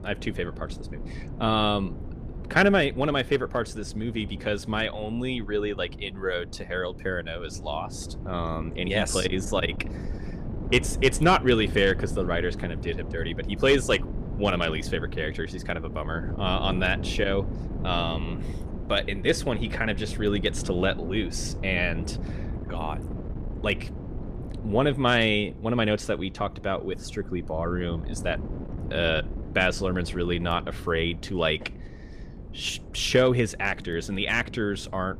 I have two favorite parts of this movie. Um, kind of my one of my favorite parts of this movie because my only really like inroad to Harold Perrineau is Lost, um, and yes. he plays like it's it's not really fair because the writers kind of did him dirty, but he plays like one of my least favorite characters. He's kind of a bummer uh, on that show. Um, but in this one, he kind of just really gets to let loose and, God, like one of my one of my notes that we talked about with strictly ballroom is that uh baz luhrmann's really not afraid to like sh- show his actors and the actors aren't